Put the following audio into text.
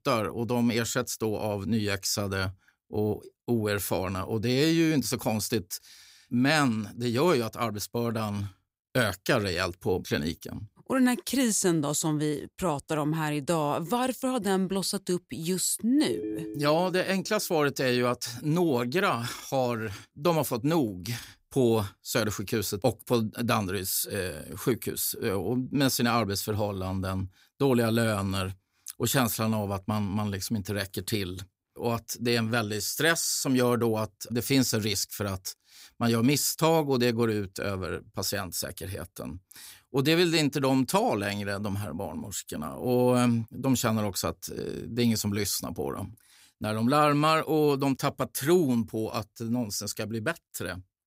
och de ersätts då av nyexade och oerfarna och det är ju inte så konstigt men det gör ju att arbetsbördan ökar rejält på kliniken. Och den här krisen då som vi pratar om här idag, varför har den blossat upp just nu? Ja, det enkla svaret är ju att några har, de har fått nog på Södersjukhuset och på Danderyds sjukhus med sina arbetsförhållanden, dåliga löner och känslan av att man, man liksom inte räcker till och att det är en väldig stress som gör då att det finns en risk för att man gör misstag och det går ut över patientsäkerheten. Och det vill inte de ta längre, de här barnmorskorna. Och de känner också att det är ingen som lyssnar på dem när de larmar och de tappar tron på att det någonsin ska bli bättre.